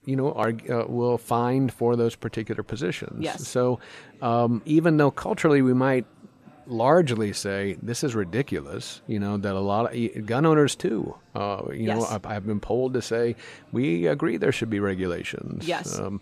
you know argue uh, will find for those particular positions. Yes. So um, even though culturally we might largely say this is ridiculous you know that a lot of gun owners too uh, you yes. know I've, I've been polled to say we agree there should be regulations yes um,